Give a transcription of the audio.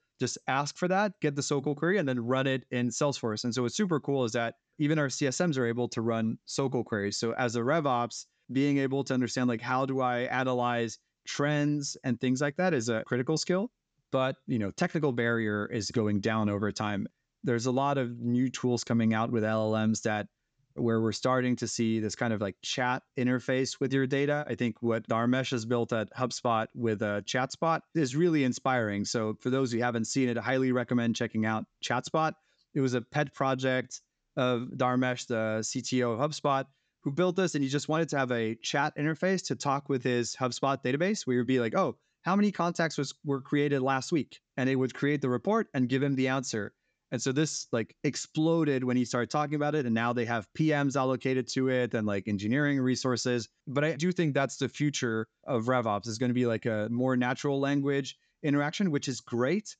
just ask for that, get the SOQL query and then run it in Salesforce. And so what's super cool is that even our CSMs are able to run SOQL queries. So as a RevOps, being able to understand like how do I analyze trends and things like that is a critical skill. But you know technical barrier is going down over time. There's a lot of new tools coming out with LLMs that where we're starting to see this kind of like chat interface with your data. I think what Darmesh has built at HubSpot with a chat spot is really inspiring. So for those who haven't seen it, I highly recommend checking out ChatSpot. It was a pet project of Darmesh, the CTO of HubSpot, who built this, and he just wanted to have a chat interface to talk with his HubSpot database. Where you'd be like, "Oh, how many contacts was, were created last week?" and it would create the report and give him the answer and so this like exploded when he started talking about it and now they have PMs allocated to it and like engineering resources but I do think that's the future of RevOps is going to be like a more natural language interaction which is great